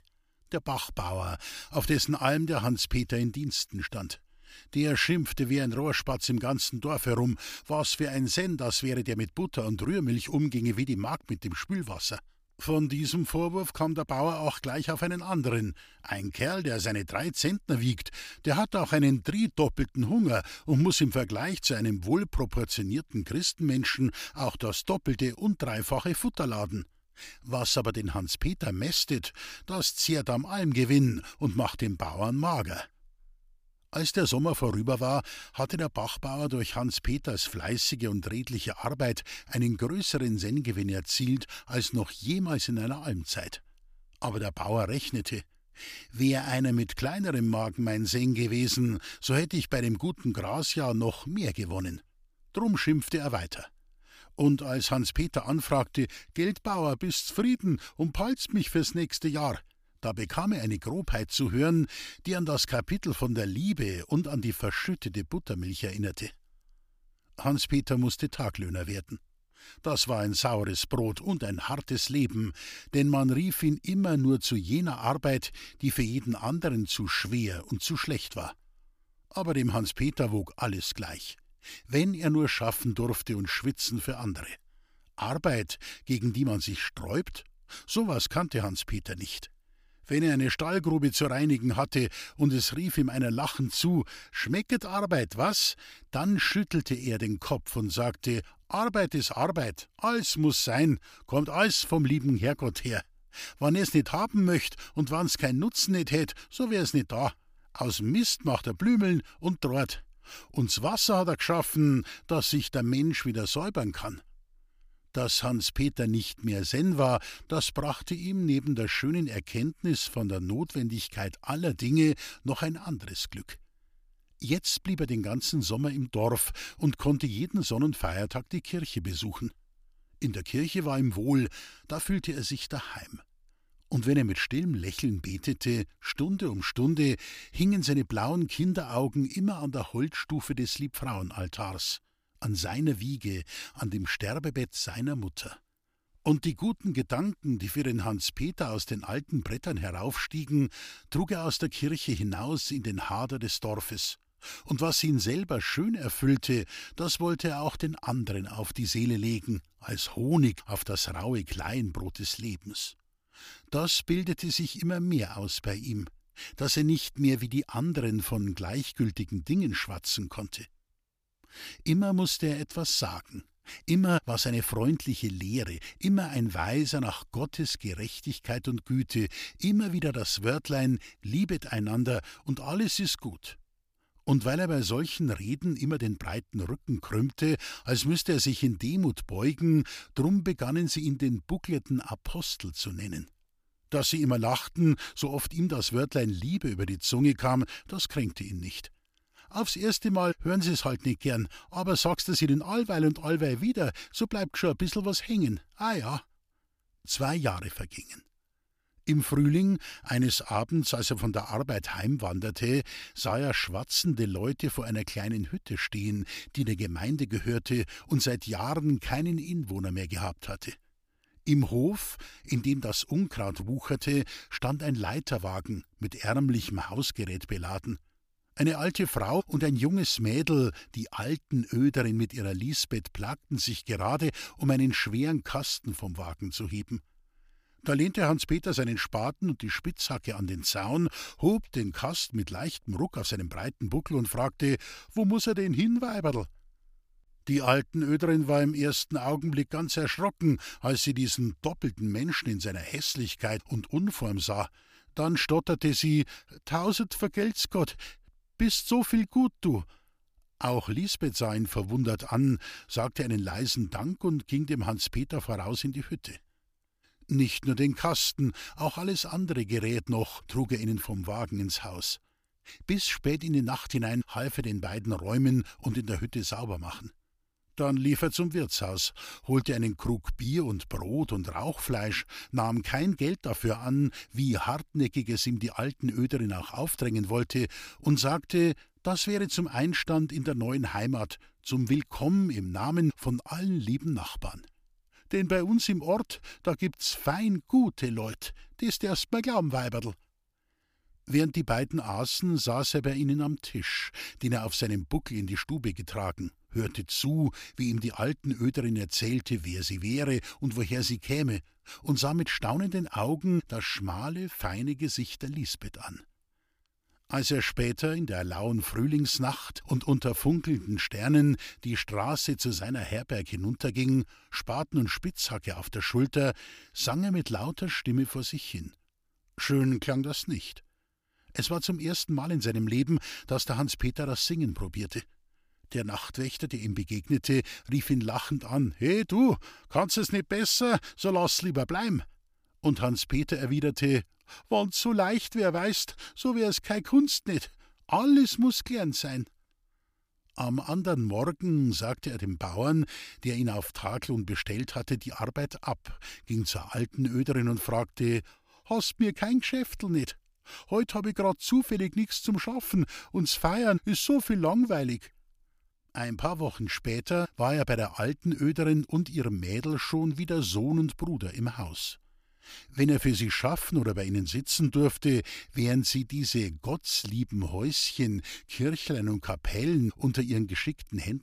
Der Bachbauer, auf dessen Alm der Hans-Peter in Diensten stand. Der schimpfte wie ein Rohrspatz im ganzen Dorf herum, was für ein Sen das wäre, der mit Butter und Rührmilch umginge wie die Magd mit dem Spülwasser. Von diesem Vorwurf kam der Bauer auch gleich auf einen anderen. Ein Kerl, der seine drei Zentner wiegt, der hat auch einen dreidoppelten Hunger und muss im Vergleich zu einem wohlproportionierten Christenmenschen auch das doppelte und dreifache Futter laden. Was aber den Hans-Peter mästet, das zehrt am Almgewinn und macht den Bauern mager. Als der Sommer vorüber war, hatte der Bachbauer durch Hans Peters fleißige und redliche Arbeit einen größeren Senngewinn erzielt als noch jemals in einer Almzeit. Aber der Bauer rechnete: Wäre einer mit kleinerem Magen mein Sen gewesen, so hätte ich bei dem guten Grasjahr noch mehr gewonnen. Drum schimpfte er weiter. Und als Hans Peter anfragte: Geldbauer, bist Frieden und palzt mich fürs nächste Jahr. Da bekam er eine Grobheit zu hören, die an das Kapitel von der Liebe und an die verschüttete Buttermilch erinnerte? Hans-Peter musste Taglöhner werden. Das war ein saures Brot und ein hartes Leben, denn man rief ihn immer nur zu jener Arbeit, die für jeden anderen zu schwer und zu schlecht war. Aber dem Hans-Peter wog alles gleich, wenn er nur schaffen durfte und schwitzen für andere. Arbeit, gegen die man sich sträubt? Sowas kannte Hans-Peter nicht. Wenn er eine Stallgrube zu reinigen hatte und es rief ihm einer lachend zu, schmecket Arbeit was, dann schüttelte er den Kopf und sagte, Arbeit ist Arbeit, alles muss sein, kommt alles vom lieben Herrgott her. Wenn er's nicht haben möcht und wann's kein Nutzen nicht hätte, so wär's es nicht da. Aus Mist macht er Blümeln und drohrt. Uns Wasser hat er geschaffen, dass sich der Mensch wieder säubern kann dass Hans Peter nicht mehr Senn war, das brachte ihm neben der schönen Erkenntnis von der Notwendigkeit aller Dinge noch ein anderes Glück. Jetzt blieb er den ganzen Sommer im Dorf und konnte jeden Sonnenfeiertag die Kirche besuchen. In der Kirche war ihm wohl, da fühlte er sich daheim. Und wenn er mit stillem Lächeln betete, Stunde um Stunde, hingen seine blauen Kinderaugen immer an der Holzstufe des Liebfrauenaltars, an seiner Wiege, an dem Sterbebett seiner Mutter. Und die guten Gedanken, die für den Hans-Peter aus den alten Brettern heraufstiegen, trug er aus der Kirche hinaus in den Hader des Dorfes. Und was ihn selber schön erfüllte, das wollte er auch den anderen auf die Seele legen, als Honig auf das raue Kleinbrot des Lebens. Das bildete sich immer mehr aus bei ihm, dass er nicht mehr wie die anderen von gleichgültigen Dingen schwatzen konnte. Immer mußte er etwas sagen. Immer war seine eine freundliche Lehre. Immer ein Weiser nach Gottes Gerechtigkeit und Güte. Immer wieder das Wörtlein: Liebet einander und alles ist gut. Und weil er bei solchen Reden immer den breiten Rücken krümmte, als müsste er sich in Demut beugen, drum begannen sie ihn den Buckleten Apostel zu nennen. Dass sie immer lachten, so oft ihm das Wörtlein Liebe über die Zunge kam, das kränkte ihn nicht. Aufs erste Mal hören sie es halt nicht gern, aber sagst du es ihnen allweil und allweil wieder, so bleibt schon ein bisschen was hängen, ah ja. Zwei Jahre vergingen. Im Frühling, eines Abends, als er von der Arbeit heimwanderte, sah er schwatzende Leute vor einer kleinen Hütte stehen, die der Gemeinde gehörte und seit Jahren keinen Inwohner mehr gehabt hatte. Im Hof, in dem das Unkraut wucherte, stand ein Leiterwagen mit ärmlichem Hausgerät beladen. Eine alte Frau und ein junges Mädel, die alten Öderin mit ihrer Lisbeth, plagten sich gerade, um einen schweren Kasten vom Wagen zu heben. Da lehnte Hans-Peter seinen Spaten und die Spitzhacke an den Zaun, hob den Kasten mit leichtem Ruck auf seinem breiten Buckel und fragte, »Wo muss er denn hin, Weiberl?« Die alten Öderin war im ersten Augenblick ganz erschrocken, als sie diesen doppelten Menschen in seiner Hässlichkeit und Unform sah. Dann stotterte sie, »Tausend vergelt's Gott, bist so viel gut du. Auch Lisbeth sah ihn verwundert an, sagte einen leisen Dank und ging dem Hans Peter voraus in die Hütte. Nicht nur den Kasten, auch alles andere Gerät noch trug er ihnen vom Wagen ins Haus. Bis spät in die Nacht hinein half er den beiden räumen und in der Hütte sauber machen. Dann lief er zum Wirtshaus, holte einen Krug Bier und Brot und Rauchfleisch, nahm kein Geld dafür an, wie hartnäckig es ihm die alten Öderin auch aufdrängen wollte, und sagte, das wäre zum Einstand in der neuen Heimat, zum Willkommen im Namen von allen lieben Nachbarn. Denn bei uns im Ort, da gibt's fein gute Leute, die ist erst mal glauben, Weiberl. Während die beiden aßen, saß er bei ihnen am Tisch, den er auf seinem Buckel in die Stube getragen, hörte zu, wie ihm die alten Öderin erzählte, wer sie wäre und woher sie käme, und sah mit staunenden Augen das schmale, feine Gesicht der Lisbeth an. Als er später in der lauen Frühlingsnacht und unter funkelnden Sternen die Straße zu seiner Herberg hinunterging, Spaten und Spitzhacke auf der Schulter, sang er mit lauter Stimme vor sich hin Schön klang das nicht, es war zum ersten Mal in seinem Leben, dass der Hans Peter das Singen probierte. Der Nachtwächter, der ihm begegnete, rief ihn lachend an, He du, kannst es nicht besser, so lass lieber bleiben! Und Hans Peter erwiderte, Wann so leicht, wer weißt, so es keine Kunst nicht. Alles muss gern sein. Am andern Morgen sagte er dem Bauern, der ihn auf taglohn bestellt hatte, die Arbeit ab, ging zur alten Öderin und fragte, Hast mir kein Geschäftel nicht. Heut habe ich grad zufällig nichts zum Schaffen, uns feiern ist so viel langweilig. Ein paar Wochen später war er bei der alten Öderin und ihrem Mädel schon wieder Sohn und Bruder im Haus. Wenn er für sie schaffen oder bei ihnen sitzen durfte, während sie diese gottslieben Häuschen, Kirchlein und Kapellen unter ihren geschickten